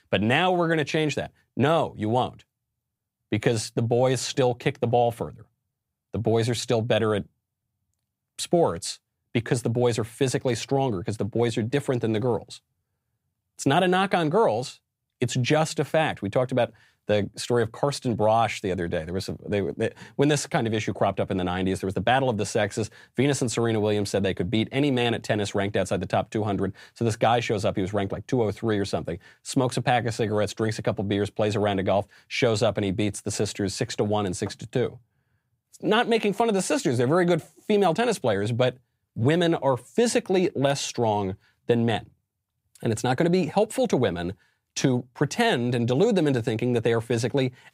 but now we're going to change that no you won't because the boys still kick the ball further the boys are still better at sports because the boys are physically stronger because the boys are different than the girls it's not a knock on girls it's just a fact we talked about the story of Karsten Brosch the other day. There was a, they, they, when this kind of issue cropped up in the 90s, there was the battle of the sexes. Venus and Serena Williams said they could beat any man at tennis ranked outside the top 200. So this guy shows up. He was ranked like 203 or something. Smokes a pack of cigarettes, drinks a couple beers, plays a round of golf, shows up, and he beats the sisters 6 to 1 and 6 to 2. Not making fun of the sisters. They're very good female tennis players, but women are physically less strong than men. And it's not going to be helpful to women to pretend and delude them into thinking that they are physically